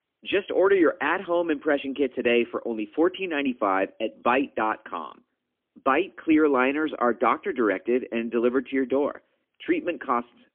Just order your at home impression kit today for only $14.95 at bite.com. Bite clear liners are doctor directed and delivered to your door. Treatment costs